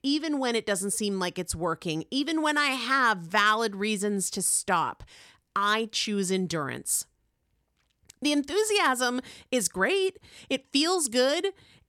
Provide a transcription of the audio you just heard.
even when it doesn't seem like it's working, even when I have valid reasons to stop. I choose endurance the enthusiasm is great it feels good